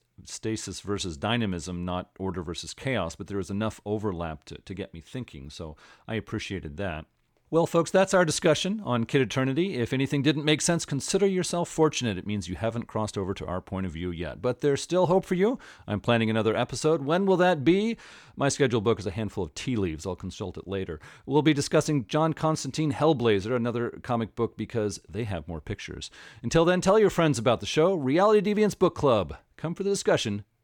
stasis versus dynamism not order versus chaos but there was enough overlap to, to get me thinking so i appreciated that well folks that's our discussion on kid eternity if anything didn't make sense consider yourself fortunate it means you haven't crossed over to our point of view yet but there's still hope for you i'm planning another episode when will that be my schedule book is a handful of tea leaves i'll consult it later we'll be discussing john constantine hellblazer another comic book because they have more pictures until then tell your friends about the show reality deviance book club Come for the discussion,